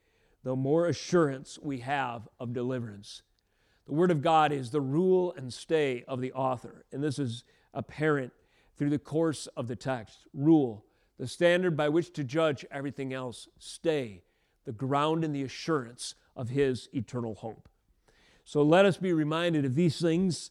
the more assurance we have of deliverance. The Word of God is the rule and stay of the author. And this is apparent through the course of the text. Rule, the standard by which to judge everything else. Stay, the ground and the assurance of his eternal hope. So let us be reminded of these things